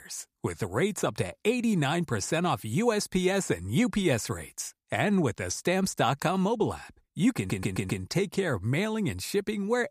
With rates up to 89% off USPS and UPS rates. And with the Stamps.com mobile app, you can take care of mailing and shipping